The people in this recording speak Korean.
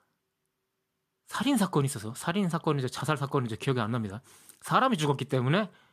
살인사건이 있어서, 살인사건인지 자살사건인지 기억이 안 납니다. 사람이 죽었기 때문에,